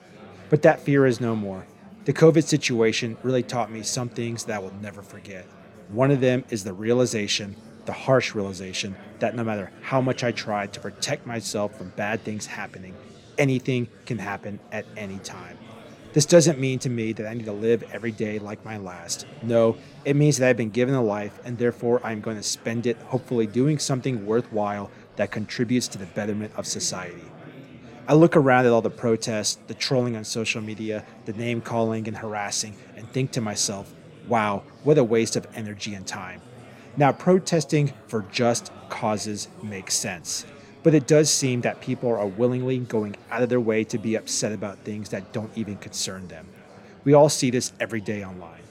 But that fear is no more. The COVID situation really taught me some things that I will never forget. One of them is the realization. The harsh realization that no matter how much I try to protect myself from bad things happening, anything can happen at any time. This doesn't mean to me that I need to live every day like my last. No, it means that I've been given a life and therefore I'm going to spend it hopefully doing something worthwhile that contributes to the betterment of society. I look around at all the protests, the trolling on social media, the name calling and harassing, and think to myself, wow, what a waste of energy and time. Now, protesting for just causes makes sense, but it does seem that people are willingly going out of their way to be upset about things that don't even concern them. We all see this every day online.